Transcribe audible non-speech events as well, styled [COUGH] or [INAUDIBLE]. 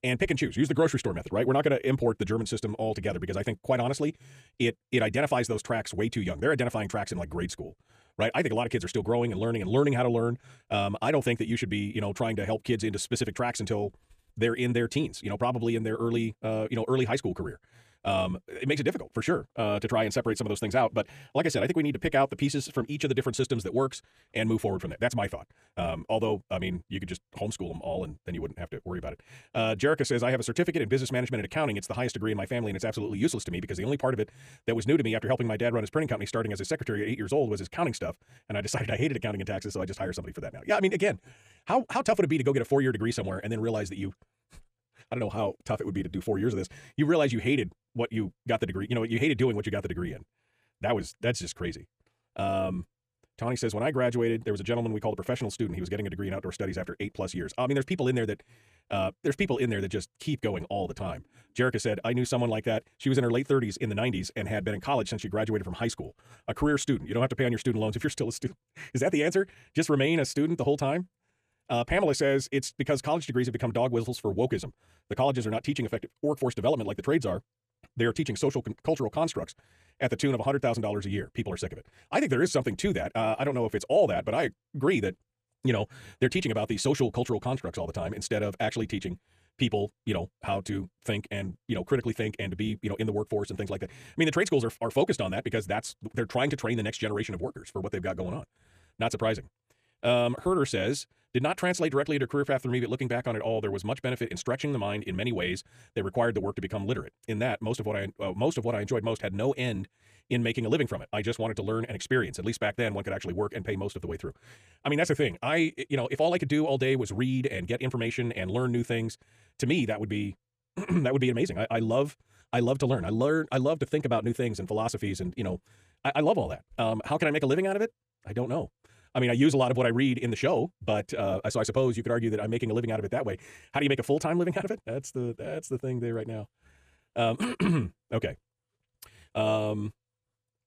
and pick and choose. Use the grocery store method, right? We're not going to import the German system altogether because I think, quite honestly, it it identifies those tracks way too young. They're identifying tracks in like grade school, right? I think a lot of kids are still growing and learning and learning how to learn. Um, i don't think that you should be you know trying to help kids into specific tracks until they're in their teens you know probably in their early uh you know early high school career um it makes it difficult for sure uh to try and separate some of those things out but like I said I think we need to pick out the pieces from each of the different systems that works and move forward from that that's my thought um although i mean you could just homeschool them all and then you wouldn't have to worry about it uh, jerica says i have a certificate in business management and accounting it's the highest degree in my family and it's absolutely useless to me because the only part of it that was new to me after helping my dad run his printing company starting as his secretary at eight years old was his accounting stuff and i decided i hated accounting and taxes so i just hire somebody for that now yeah i mean again how, how tough would it be to go get a four-year degree somewhere and then realize that you I don't know how tough it would be to do four years of this. You realize you hated what you got the degree. You know, you hated doing what you got the degree in. That was, that's just crazy. Um, Tawny says, when I graduated, there was a gentleman we called a professional student. He was getting a degree in outdoor studies after eight plus years. I mean, there's people in there that, uh, there's people in there that just keep going all the time. Jerica said, I knew someone like that she was in her late 30s in the 90s and had been in college since she graduated from high school a career student you don't have to pay on your student loans if you're still a student is that the answer just remain a student the whole time uh, pamela says it's because college degrees have become dog whistles for wokeism the colleges are not teaching effective workforce development like the trades are they are teaching social con- cultural constructs at the tune of $100,000 a year, people are sick of it. I think there is something to that. Uh, I don't know if it's all that, but I agree that, you know, they're teaching about these social cultural constructs all the time instead of actually teaching people, you know, how to think and you know critically think and to be you know in the workforce and things like that i mean the trade schools are are focused on that because that's they're trying to train the next generation of workers for what they've got going on not surprising. Um, herder says did not translate directly into career path for me but looking back on it all there was much benefit in stretching the mind in many ways that required the work to become literate. In that, most of what I uh, most of what I enjoyed most had no end in making a living from it. I just wanted to learn and experience. At least back then, one could actually work and pay most of the way through. I mean, that's the thing. I you know, if all I could do all day was read and get information and learn new things, to me that would be [CLEARS THROAT] that would be amazing. I I love. I love to learn. I learn. I love to think about new things and philosophies, and you know, I, I love all that. Um, how can I make a living out of it? I don't know. I mean, I use a lot of what I read in the show, but uh, I so I suppose you could argue that I'm making a living out of it that way. How do you make a full time living out of it? That's the that's the thing there right now. Um, [CLEARS THROAT] okay. Um.